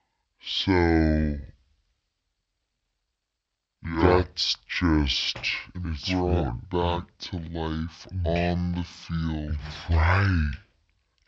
So yeah. that's just and it's brought one, back to life on the field, right?